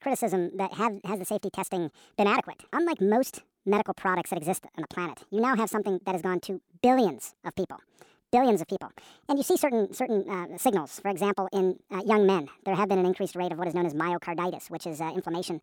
criticism that have, has the safety testing been adequate? Unlike most medical products that exist on the planet, you now have something that has gone to billions of people. Billions of people. And you see certain, certain uh, signals. For example, in uh, young men, there have been an increased rate of what is known as myocarditis, which is uh, inflammation